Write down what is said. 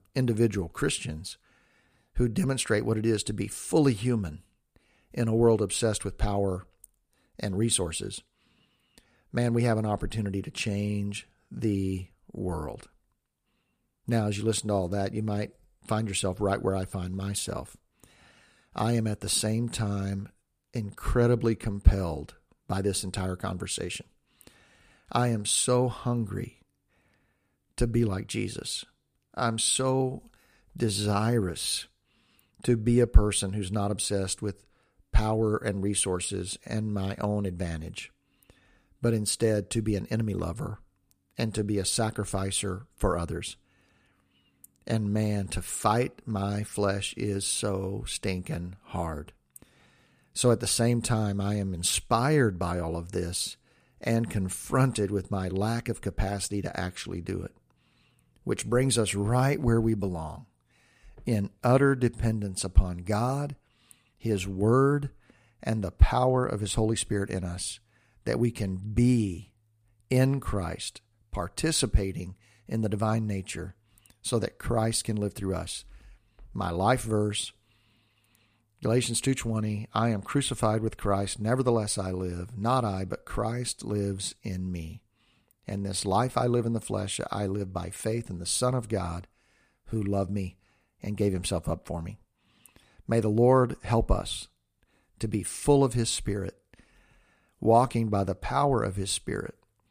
individual Christians who demonstrate what it is to be fully human in a world obsessed with power and resources. Man, we have an opportunity to change the world. Now, as you listen to all that, you might find yourself right where I find myself. I am at the same time incredibly compelled by this entire conversation. I am so hungry to be like Jesus. I'm so desirous to be a person who's not obsessed with power and resources and my own advantage. But instead, to be an enemy lover and to be a sacrificer for others. And man, to fight my flesh is so stinking hard. So at the same time, I am inspired by all of this and confronted with my lack of capacity to actually do it, which brings us right where we belong in utter dependence upon God, His Word, and the power of His Holy Spirit in us that we can be in Christ participating in the divine nature so that Christ can live through us my life verse galatians 2:20 i am crucified with christ nevertheless i live not i but christ lives in me and this life i live in the flesh i live by faith in the son of god who loved me and gave himself up for me may the lord help us to be full of his spirit Walking by the power of his spirit